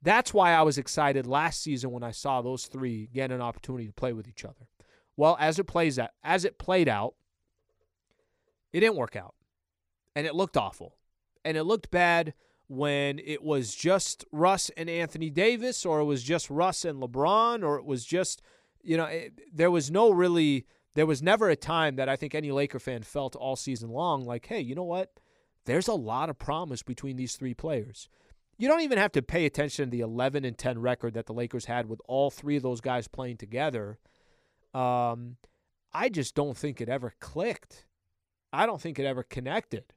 That's why I was excited last season when I saw those three get an opportunity to play with each other. Well, as it plays out, as it played out, it didn't work out, and it looked awful, and it looked bad when it was just russ and anthony davis or it was just russ and lebron or it was just you know it, there was no really there was never a time that i think any laker fan felt all season long like hey you know what there's a lot of promise between these three players you don't even have to pay attention to the 11 and 10 record that the lakers had with all three of those guys playing together um, i just don't think it ever clicked i don't think it ever connected